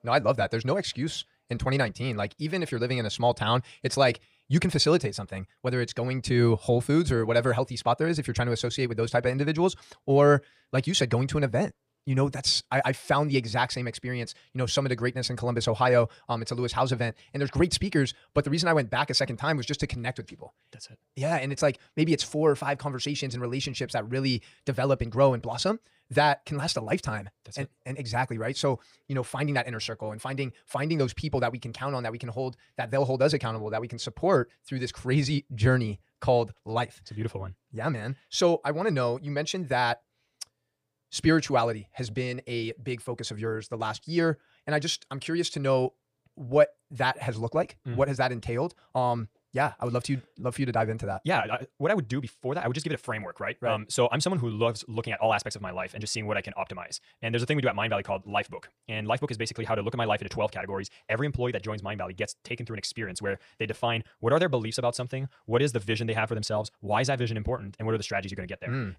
no, I love that. There's no excuse in 2019. Like, even if you're living in a small town, it's like you can facilitate something, whether it's going to Whole Foods or whatever healthy spot there is, if you're trying to associate with those type of individuals, or like you said, going to an event. You know, that's, I, I found the exact same experience. You know, Summit of Greatness in Columbus, Ohio, um, it's a Lewis House event, and there's great speakers. But the reason I went back a second time was just to connect with people. That's it. Yeah, and it's like maybe it's four or five conversations and relationships that really develop and grow and blossom that can last a lifetime. That's and, it. And exactly right. So, you know, finding that inner circle and finding finding those people that we can count on, that we can hold, that they'll hold us accountable, that we can support through this crazy journey called life. It's a beautiful one. Yeah, man. So I want to know. You mentioned that spirituality has been a big focus of yours the last year, and I just I'm curious to know what that has looked like. Mm-hmm. What has that entailed? Um, yeah, I would love to love for you to dive into that. Yeah, I, what I would do before that, I would just give it a framework, right? Right. Um, so I'm someone who loves looking at all aspects of my life and just seeing what I can optimize. And there's a thing we do at Mind Valley called Life Book. And Life Book is basically how to look at my life into 12 categories. Every employee that joins Mind Valley gets taken through an experience where they define what are their beliefs about something, what is the vision they have for themselves, why is that vision important, and what are the strategies you're gonna get there. Mm.